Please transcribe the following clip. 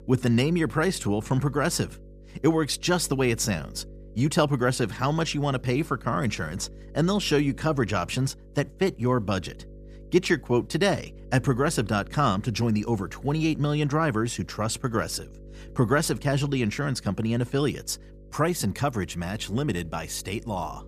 with the Name Your Price tool from Progressive. It works just the way it sounds. You tell Progressive how much you want to pay for car insurance, and they'll show you coverage options that fit your budget. Get your quote today at progressive.com to join the over 28 million drivers who trust Progressive. Progressive Casualty Insurance Company and Affiliates. Price and coverage match limited by state law.